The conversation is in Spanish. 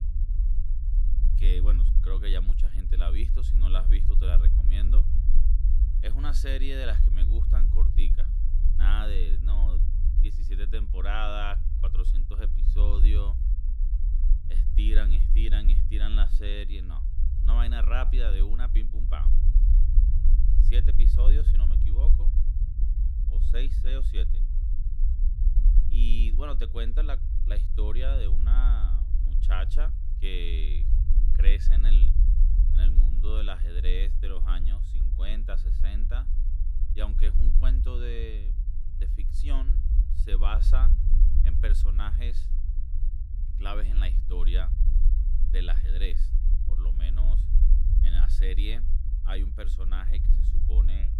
Que, bueno, creo que ya mucha gente la ha visto. Si no la has visto, te la recomiendo. Es una serie de las que me gustan corticas. Nada de... No, 17 temporadas, 400 episodios, estiran, estiran, estiran la serie. No, una vaina rápida de una, pim pum pam. Siete episodios, si no me equivoco, o seis, seis o siete. Y bueno, te cuenta la, la historia de una muchacha que crece en el, en el mundo del ajedrez de los años 50, 60. Y aunque es un cuento de, de ficción. Se basa en personajes claves en la historia del ajedrez. Por lo menos en la serie hay un personaje que se supone